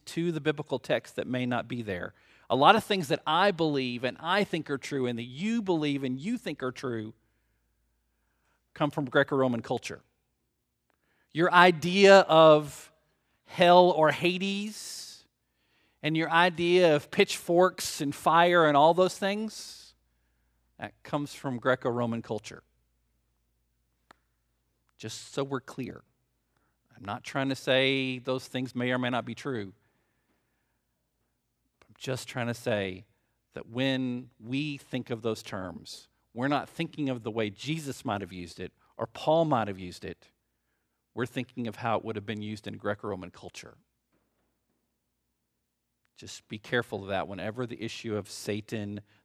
to the biblical text that may not be there. A lot of things that I believe and I think are true, and that you believe and you think are true, come from Greco Roman culture. Your idea of hell or Hades, and your idea of pitchforks and fire and all those things, that comes from Greco Roman culture. Just so we're clear, I'm not trying to say those things may or may not be true. Just trying to say that when we think of those terms, we're not thinking of the way Jesus might have used it or Paul might have used it. We're thinking of how it would have been used in Greco Roman culture. Just be careful of that. Whenever the issue of Satan,